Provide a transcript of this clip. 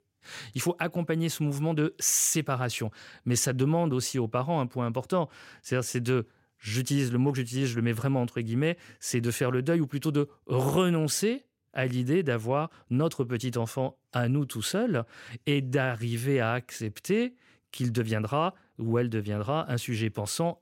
Il faut accompagner ce mouvement de séparation. Mais ça demande aussi aux parents un point important. C'est-à-dire, c'est de. J'utilise le mot que j'utilise, je le mets vraiment entre guillemets c'est de faire le deuil ou plutôt de renoncer à l'idée d'avoir notre petit enfant à nous tout seul et d'arriver à accepter qu'il deviendra où elle deviendra un sujet pensant